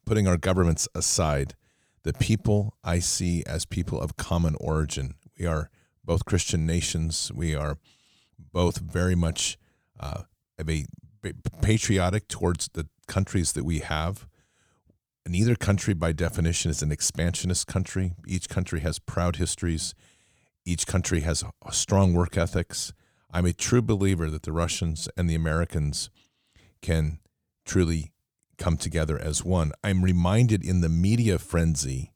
Putting our governments aside, the people I see as people of common origin. We are both Christian nations. We are both very much uh, patriotic towards the countries that we have. And Neither country, by definition, is an expansionist country. Each country has proud histories. Each country has a strong work ethics. I'm a true believer that the Russians and the Americans can truly come together as one I'm reminded in the media frenzy